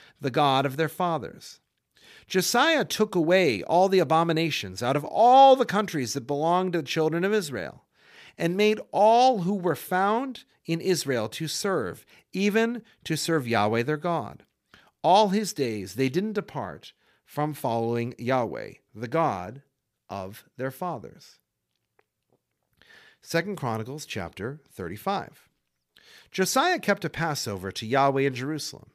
the God of their fathers. Josiah took away all the abominations out of all the countries that belonged to the children of Israel, and made all who were found in Israel to serve, even to serve Yahweh their God. All his days they didn't depart from following Yahweh, the God of their fathers. 2 Chronicles chapter 35 Josiah kept a Passover to Yahweh in Jerusalem.